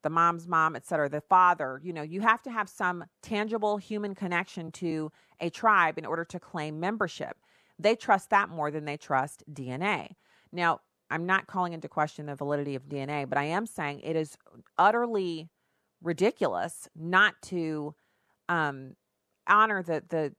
the mom's mom, et cetera, the father. You know, you have to have some tangible human connection to. A tribe in order to claim membership they trust that more than they trust dna now i'm not calling into question the validity of dna but i am saying it is utterly ridiculous not to um honor the, the